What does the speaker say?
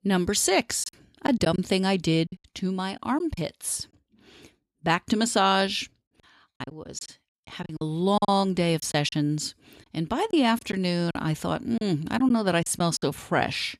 Number six, a dumb thing I did to my armpits back to massage i was having a long day of sessions and by the afternoon i thought mm, i don't know that i smell so fresh